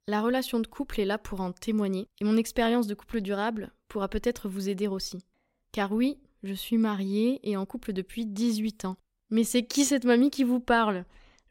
La relation de couple est là pour en témoigner et mon expérience de couple durable pourra peut-être vous aider aussi. Car oui, je suis mariée et en couple depuis 18 ans. Mais c'est qui cette mamie qui vous parle